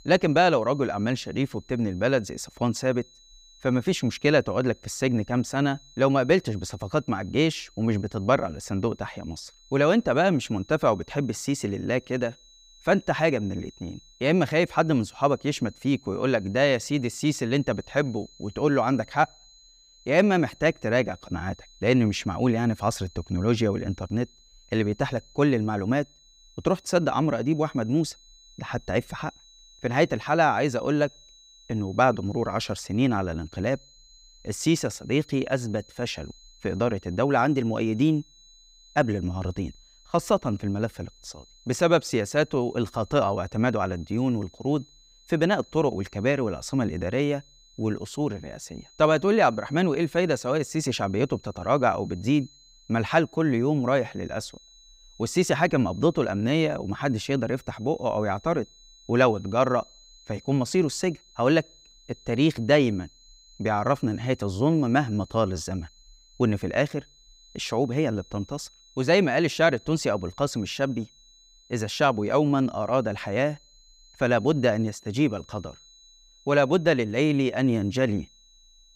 لكن بقى لو رجل اعمال شريف وبتبني البلد زي صفوان ثابت فما فيش مشكله تقعد لك في السجن كام سنه لو ما قبلتش بصفقات مع الجيش ومش بتتبرع صندوق تحيا مصر ولو انت بقى مش منتفع وبتحب السيسي لله كده فانت حاجه من الاتنين يا اما خايف حد من صحابك يشمت فيك ويقول لك ده يا سيدي السيسي اللي انت بتحبه وتقول له عندك حق يا اما محتاج تراجع قناعاتك لان مش معقول يعني في عصر التكنولوجيا والانترنت اللي بيتاح لك كل المعلومات وتروح تصدق عمرو اديب واحمد موسى ده حتى عيب في حقك في نهايه الحلقه عايز اقول لك انه بعد مرور عشر سنين على الانقلاب السيسي صديقي اثبت فشله في اداره الدوله عند المؤيدين قبل المعارضين خاصة في الملف الاقتصادي بسبب سياساته الخاطئة واعتماده على الديون والقروض في بناء الطرق والكباري والعاصمة الإدارية والأصول الرئاسية. طب هتقول لي عبد الرحمن وإيه الفايدة سواء السيسي شعبيته بتتراجع أو بتزيد ما الحال كل يوم رايح للاسوا والسيسي حاكم قبضته الامنيه ومحدش يقدر يفتح بقه او يعترض ولو اتجرا فيكون مصيره السجن هقولك التاريخ دايما بيعرفنا نهايه الظلم مهما طال الزمن وان في الاخر الشعوب هي اللي بتنتصر وزي ما قال الشاعر التونسي ابو القاسم الشابي اذا الشعب يوما اراد الحياه فلا بد ان يستجيب القدر ولا بد لليل ان ينجلي